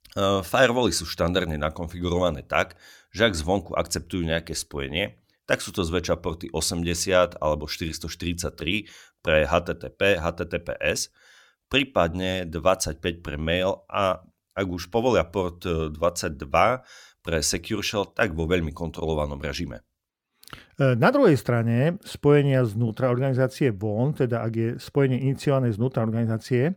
Firewally sú štandardne nakonfigurované tak, že ak zvonku akceptujú nejaké spojenie, tak sú to zväčša porty 80 alebo 443 pre HTTP, HTTPS, prípadne 25 pre mail a ak už povolia port 22 pre Secure Shell, tak vo veľmi kontrolovanom režime. Na druhej strane spojenia znútra organizácie von, teda ak je spojenie iniciované znútra organizácie,